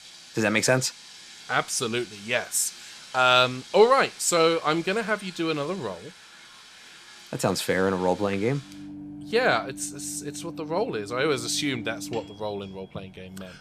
Does that make sense? Absolutely, yes. Um, all right, so I'm gonna have you do another role That sounds fair in a role playing game. Yeah, it's, it's it's what the role is. I always assumed that's what the role in role playing game meant.